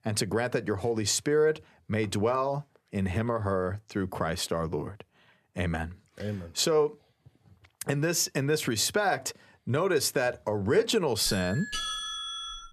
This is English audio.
and to grant that your holy spirit may dwell in him or her through Christ our Lord. Amen. Amen. So in this in this respect notice that original sin